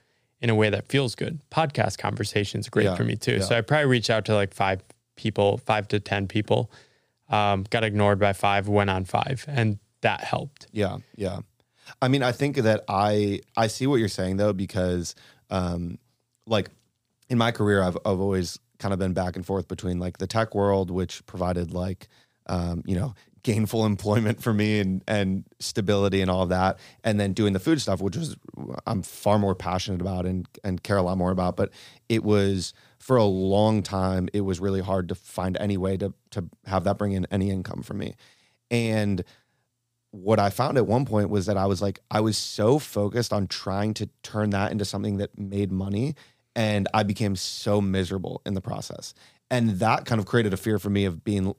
in a way that feels good? Podcast conversations great yeah, for me too. Yeah. So I probably reached out to like five people, five to ten people. Um, got ignored by five, went on five, and that helped. Yeah, yeah. I mean, I think that I I see what you're saying though because um, like in my career, I've, I've always kind of been back and forth between like the tech world, which provided like. Um, you know, gainful employment for me and and stability and all of that, and then doing the food stuff, which was I'm far more passionate about and, and care a lot more about. but it was for a long time, it was really hard to find any way to, to have that bring in any income for me. And what I found at one point was that I was like I was so focused on trying to turn that into something that made money, and I became so miserable in the process. And that kind of created a fear for me of being